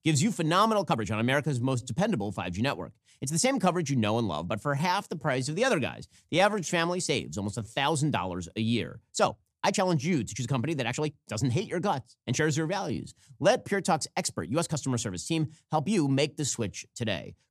gives you phenomenal coverage on America's most dependable 5G network. It's the same coverage you know and love, but for half the price of the other guys. The average family saves almost $1,000 a year. So, I challenge you to choose a company that actually doesn't hate your guts and shares your values. Let Pure Talk's expert US customer service team help you make the switch today.